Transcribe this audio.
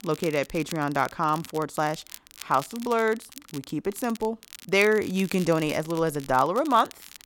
located at patreon.com forward slash house of blurs we keep it simple there you can donate as little as a dollar a month